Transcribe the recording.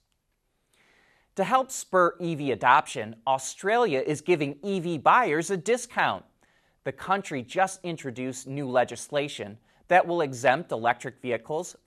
to help spur EV adoption, Australia is giving EV buyers a discount. The country just introduced new legislation that will exempt electric vehicles,